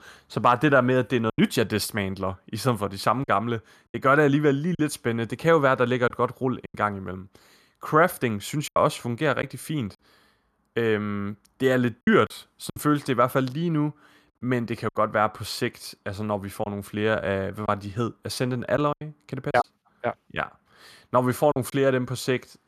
Så bare det der med, at det er noget nyt, jeg dismantler, i stedet for de samme gamle, det gør det alligevel lige lidt spændende. Det kan jo være, at der ligger et godt rul en gang imellem. Crafting synes jeg også fungerer rigtig fint. Øh, det er lidt dyrt. sådan føles det i hvert fald lige nu men det kan jo godt være på sigt, altså når vi får nogle flere af hvad var det, de hed, Ascendant Alloy, kan det passe. Ja, ja. Ja. Når vi får nogle flere af dem på sigt,